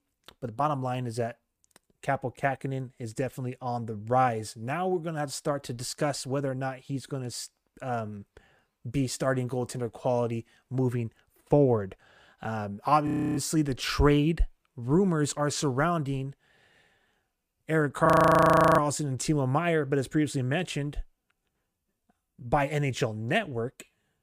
but the bottom line is that Kapo Kakenin is definitely on the rise. Now we're gonna to have to start to discuss whether or not he's gonna um, be starting goaltender quality moving forward. Um, obviously the trade rumors are surrounding Eric Carlson and Timo Meyer, but as previously mentioned by NHL Network,